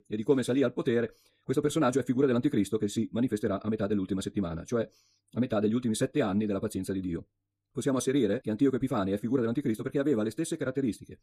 e di come salì al potere, questo personaggio è figura dell'Anticristo che si manifesterà a metà dell'ultima settimana, cioè a metà degli ultimi sette anni della pazienza di Dio. Possiamo asserire che Antioco Epifane è figura dell'Anticristo perché aveva le stesse caratteristiche.